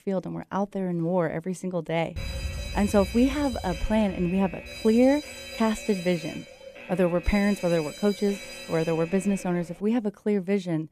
field, and we're out there in war every single day. And so if we have a plan and we have a clear, casted vision, whether we're parents, whether we're coaches, or whether we're business owners, if we have a clear vision,